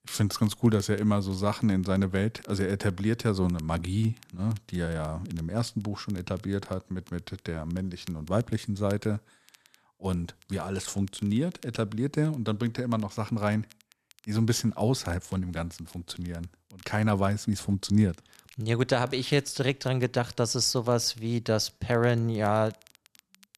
Ich finde es ganz cool, dass er immer so Sachen in seine Welt, also er etabliert ja so eine Magie, ne, die er ja in dem ersten Buch schon etabliert hat mit, mit der männlichen und weiblichen Seite. Und wie alles funktioniert, etabliert er. Und dann bringt er immer noch Sachen rein, die so ein bisschen außerhalb von dem Ganzen funktionieren. Und keiner weiß, wie es funktioniert. Ja, gut, da habe ich jetzt direkt dran gedacht, dass es sowas wie, das Perrin ja